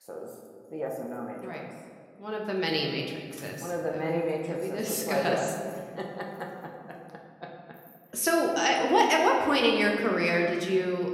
the yes and no matrix. Right one of the many matrixes. one of the many matrices we, we discussed so at what, at what point in your career did you